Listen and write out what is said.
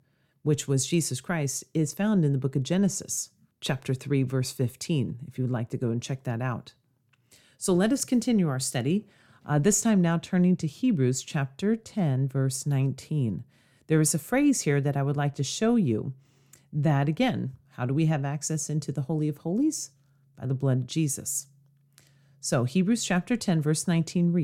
which was Jesus Christ, is found in the book of Genesis chapter 3 verse 15 if you would like to go and check that out so let us continue our study uh, this time now turning to hebrews chapter 10 verse 19 there is a phrase here that i would like to show you that again how do we have access into the holy of holies by the blood of jesus so hebrews chapter 10 verse 19